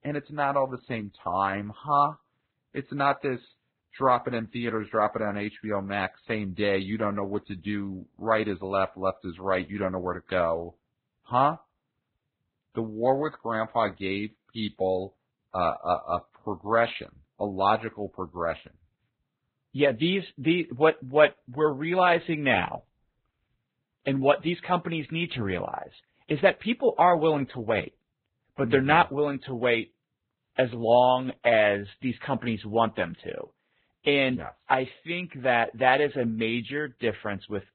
And it's not all the same time, huh? It's not this drop it in theaters, drop it on HBO Max, same day. You don't know what to do. Right is left, left is right. You don't know where to go, huh? The war with grandpa gave people a, a, a progression, a logical progression. Yeah, these, these what what we're realizing now and what these companies need to realize is that people are willing to wait, but they're mm-hmm. not willing to wait as long as these companies want them to. And yes. I think that that is a major difference with